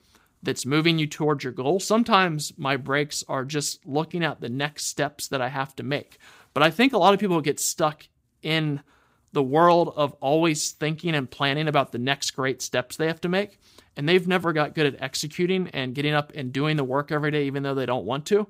That's moving you towards your goal. Sometimes my breaks are just looking at the next steps that I have to make. But I think a lot of people get stuck in the world of always thinking and planning about the next great steps they have to make. And they've never got good at executing and getting up and doing the work every day, even though they don't want to.